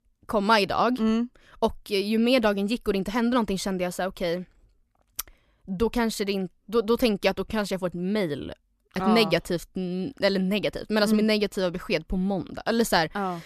komma idag. Mm. Och ju mer dagen gick och det inte hände någonting kände jag såhär, okej, okay, då kanske det in, då, då tänker jag tänker att då kanske jag får ett mail ett ah. negativt, eller negativt, men alltså min mm. negativa besked på måndag, eller Ja så här.